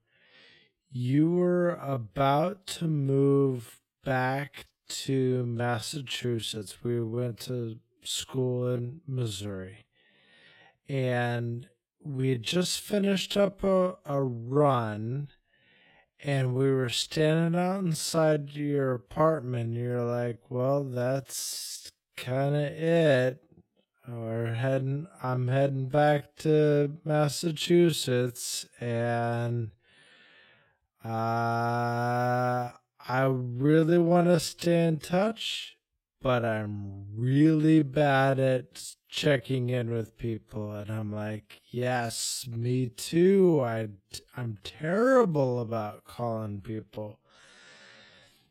You were about to move back to Massachusetts. We went to school in Missouri, and we had just finished up a, a run, and we were standing out inside your apartment. You're like, well, that's kind of it. We're heading, I'm heading back to Massachusetts, and uh, I really want to stay in touch. But I'm really bad at checking in with people. And I'm like, yes, me too. I, I'm terrible about calling people.